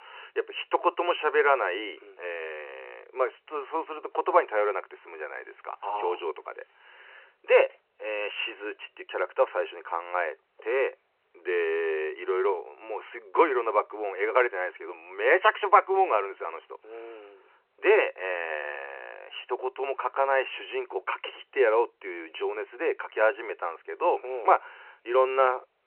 やっぱり言も喋らないえまあそうすると言葉に頼らなくて済むじゃないですか表情とかで。でえしずうちっていうキャラクターを最初に考えてでいろいろもうすっごいいろんなバックボーン描かれてないですけどめちゃくちゃバックボーンがあるんですよあの人。でえ一言も書かない主人公を書き切ってやろうっていう情熱で書き始めたんですけどまあいろんな。